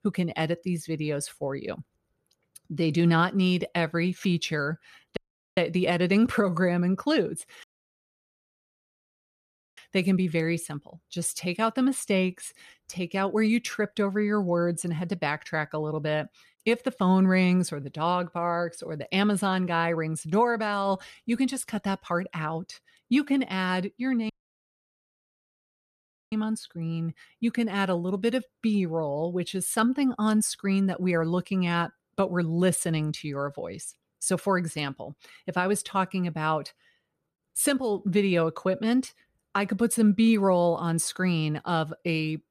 who can edit these videos for you. They do not need every feature that the editing program includes, they can be very simple. Just take out the mistakes, take out where you tripped over your words and had to backtrack a little bit. If the phone rings, or the dog barks, or the Amazon guy rings the doorbell, you can just cut that part out. You can add your name on screen. You can add a little bit of B roll, which is something on screen that we are looking at, but we're listening to your voice. So, for example, if I was talking about simple video equipment, I could put some B roll on screen of a